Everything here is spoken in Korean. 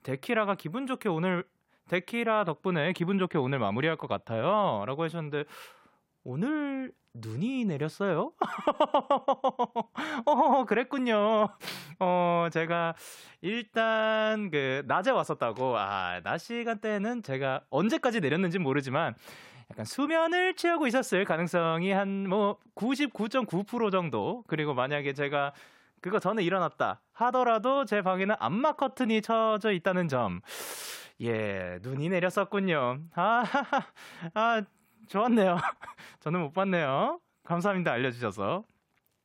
데키라가 기분 좋게 오늘 데키라 덕분에 기분 좋게 오늘 마무리할 것 같아요라고 하셨는데 오늘 눈이 내렸어요. 어 그랬군요. 어 제가 일단 그 낮에 왔었다고 아, 낮 시간 때는 제가 언제까지 내렸는지 모르지만 약간 수면을 취하고 있었을 가능성이 한뭐99.9% 정도 그리고 만약에 제가 그거 전에 일어났다 하더라도 제 방에는 안마 커튼이 쳐져 있다는 점. 예 눈이 내렸었군요 아, 하하, 아 좋았네요 저는 못 봤네요 감사합니다 알려주셔서